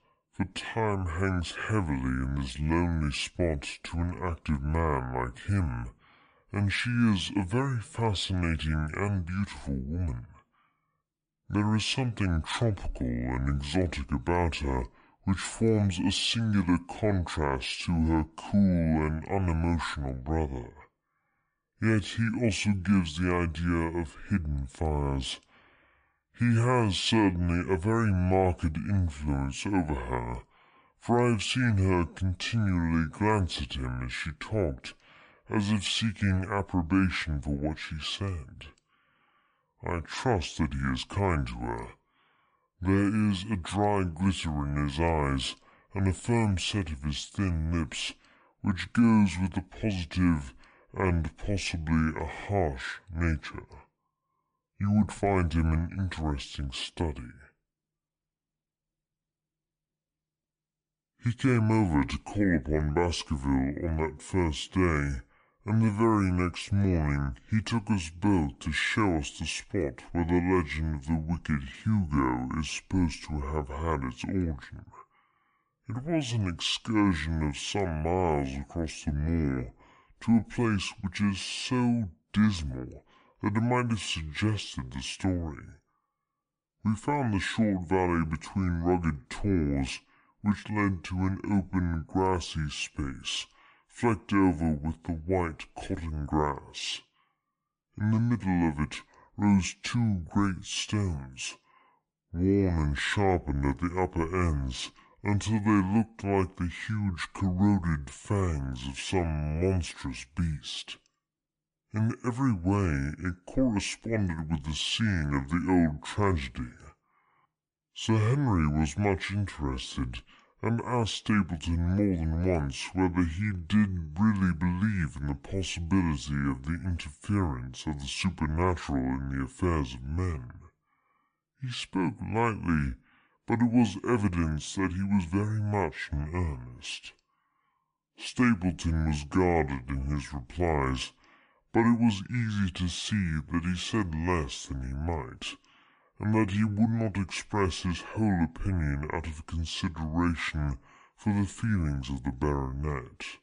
But time hangs heavily in this lonely spot to an active man like him, and she is a very fascinating and beautiful woman. There is something tropical and exotic about her, which forms a singular contrast to her cool and unemotional brother. Yet he also gives the idea of hidden fires. He has certainly a very marked influence over her, for I have seen her continually glance at him as she talked, as if seeking approbation for what she said. I trust that he is kind to her. There is a dry glitter in his eyes and a firm set of his thin lips, which goes with a positive and possibly a harsh nature. You would find him an interesting study. He came over to call upon Baskerville on that first day, and the very next morning he took us both to show us the spot where the legend of the wicked Hugo is supposed to have had its origin. It was an excursion of some miles across the moor to a place which is so dismal that it might have suggested the story. We found the short valley between rugged tors, which led to an open grassy space, flecked over with the white cotton grass. In the middle of it rose two great stones, worn and sharpened at the upper ends until they looked like the huge corroded fangs of some monstrous beast. In every way it corresponded with the scene of the old tragedy. Sir Henry was much interested, and asked Stapleton more than once whether he did really believe in the possibility of the interference of the supernatural in the affairs of men. He spoke lightly, but it was evidence that he was very much in earnest. Stapleton was guarded in his replies, but it was easy to see that he said less than he might, and that he would not express his whole opinion out of consideration for the feelings of the Baronet.